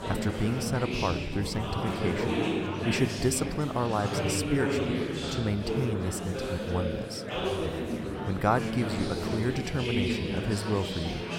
After being set apart through sanctification, we should discipline our lives spiritually to maintain this intimate oneness. When God gives you a clear determination of His will for you,